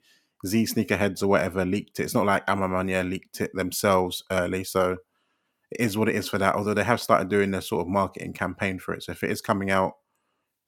Z Sneakerheads or whatever leaked it. It's not like Amamania leaked it themselves early. So, it is what it is for that. Although they have started doing their sort of marketing campaign for it. So, if it is coming out